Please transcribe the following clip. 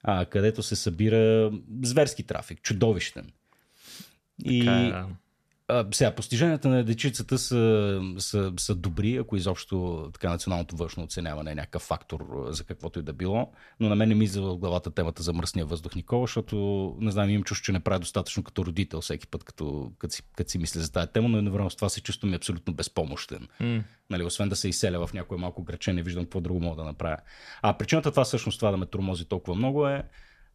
а, където се събира зверски трафик, чудовищен. И. Така, да. А, сега, постиженията на дечицата са, са, са, добри, ако изобщо така националното външно оценяване е някакъв фактор за каквото и да било. Но на мен не ми в главата темата за мръсния въздух Никола, защото не знам, имам чувство, че не прави достатъчно като родител всеки път, като къд си, си мисля за тази тема, но едновременно с това се чувствам абсолютно безпомощен. Mm. Нали, освен да се изселя в някое малко граче, не виждам какво друго мога да направя. А причината това всъщност това да ме тормози толкова много е